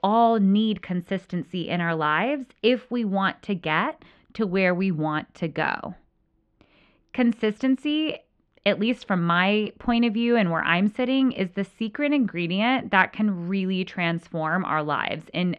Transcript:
all need consistency in our lives if we want to get to where we want to go consistency at least from my point of view and where I'm sitting, is the secret ingredient that can really transform our lives in